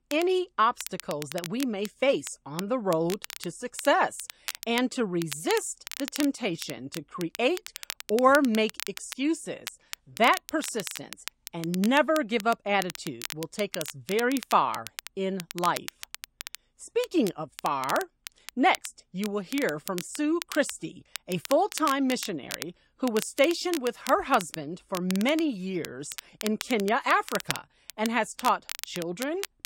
any obstacles that we may face on the road to success and to resist the temptation to create or make excuses. That persistence and never give up attitude will take us very far in life. Speaking of far, Next, you will hear from Sue Christie, a full time missionary who was stationed with her husband for many years in Kenya, Africa, and has taught children,